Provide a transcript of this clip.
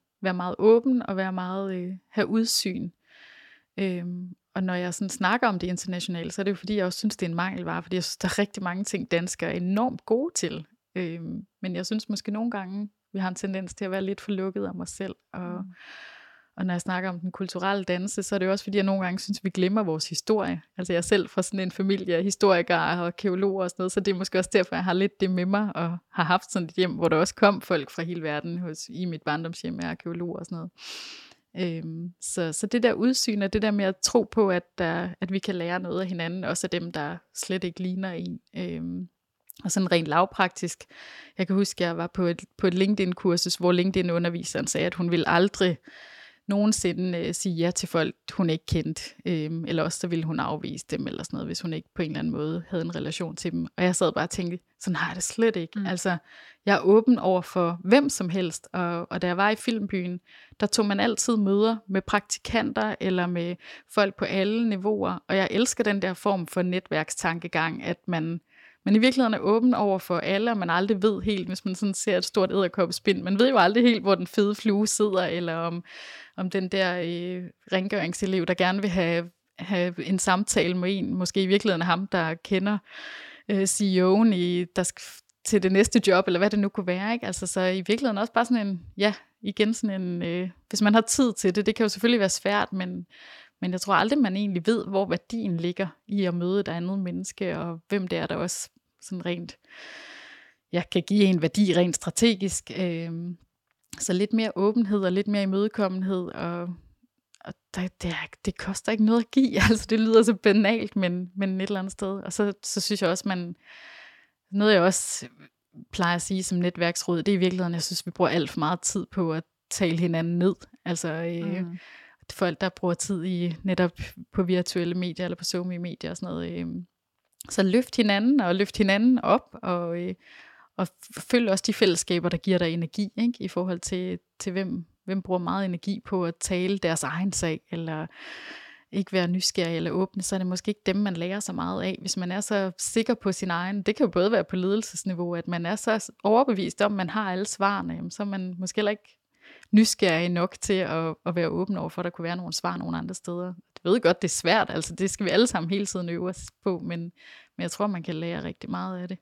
være meget åben, og være meget have udsyn. Øhm, og når jeg sådan snakker om det internationale, så er det jo fordi, jeg også synes, det er en var, fordi jeg synes, der er rigtig mange ting, danskere er enormt gode til. Øhm, men jeg synes måske nogle gange, vi har en tendens til at være lidt for lukket af mig selv, og og når jeg snakker om den kulturelle danse, så er det også fordi, jeg nogle gange synes, at vi glemmer vores historie. Altså, jeg selv er fra sådan en familie af historikere og geologer og sådan noget. Så det er måske også derfor, at jeg har lidt det med mig, og har haft sådan et hjem, hvor der også kom folk fra hele verden hos i mit barndomshjem voksenhjem og og sådan noget. Øhm, så, så det der udsyn og det der med at tro på, at der, at vi kan lære noget af hinanden, også af dem, der slet ikke ligner en. Øhm, og sådan rent lavpraktisk. Jeg kan huske, at jeg var på et, på et LinkedIn-kursus, hvor LinkedIn-underviseren sagde, at hun ville aldrig nogensinde øh, sige ja til folk, hun ikke kendte. Øh, eller også, så ville hun afvise dem, eller sådan noget, hvis hun ikke på en eller anden måde havde en relation til dem. Og jeg sad bare og tænkte, så har det er slet ikke. Mm. Altså, jeg er åben over for hvem som helst. Og, og da jeg var i filmbyen, der tog man altid møder med praktikanter, eller med folk på alle niveauer. Og jeg elsker den der form for netværkstankegang, at man... Men i virkeligheden er åben over for alle, og man aldrig ved helt, hvis man sådan ser et stort edderkoppespind. Man ved jo aldrig helt, hvor den fede flue sidder, eller om, om den der øh, rengøringselev, der gerne vil have, have en samtale med en, måske i virkeligheden ham, der kender Sion øh, CEO'en i... Der skal til det næste job, eller hvad det nu kunne være. Ikke? Altså, så er i virkeligheden også bare sådan en, ja, igen sådan en, øh, hvis man har tid til det, det kan jo selvfølgelig være svært, men, men jeg tror aldrig, man egentlig ved, hvor værdien ligger i at møde et andet menneske, og hvem det er, der også sådan rent, jeg kan give en værdi rent strategisk, øh, så lidt mere åbenhed og lidt mere imødekommenhed, og, og der, det, er, det koster ikke noget at give, altså det lyder så banalt, men, men et eller andet sted, og så, så synes jeg også, man, noget jeg også plejer at sige som netværksråd, det er i virkeligheden, jeg synes, at vi bruger alt for meget tid på at tale hinanden ned, altså øh, uh-huh. folk, der bruger tid i netop på virtuelle medier, eller på zoomige medier og sådan noget, øh, så løft hinanden og løft hinanden op og, og følg også de fællesskaber, der giver dig energi ikke? i forhold til, til hvem, hvem bruger meget energi på at tale deres egen sag eller ikke være nysgerrig eller åbne, så er det måske ikke dem, man lærer så meget af. Hvis man er så sikker på sin egen, det kan jo både være på ledelsesniveau, at man er så overbevist om, man har alle svarene, så man måske heller ikke nysgerrig nok til at være åben over for, at der kunne være nogle svar nogle andre steder. Jeg ved godt, det er svært. altså Det skal vi alle sammen hele tiden øve os på, men, men jeg tror, man kan lære rigtig meget af det.